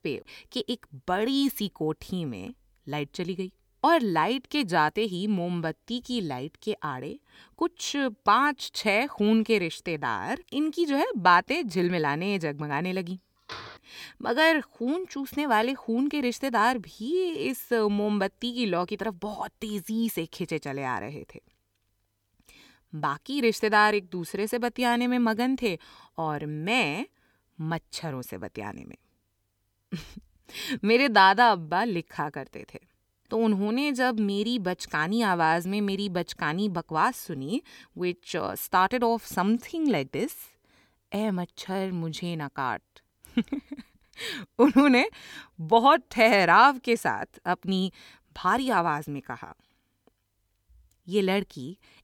की एक बड़ी सी कोठी में लाइट चली गई और लाइट के जाते ही मोमबत्ती की लाइट के आड़े कुछ पांच-छह खून के रिश्तेदार इनकी जो है बातें झिलमिलाने जगमगाने लगी मगर खून चूसने वाले खून के रिश्तेदार भी इस मोमबत्ती की लॉ की तरफ बहुत तेजी से खिंचे चले आ रहे थे बाकी रिश्तेदार एक दूसरे से बतियाने में मगन थे और मैं मच्छरों से बतियाने में मेरे दादा अब्बा लिखा करते थे तो उन्होंने जब मेरी बचकानी आवाज़ में मेरी बचकानी बकवास सुनी which started off something like this ए मच्छर मुझे न काट, उन्होंने बहुत ठहराव के साथ अपनी भारी आवाज में कहा ये लड़की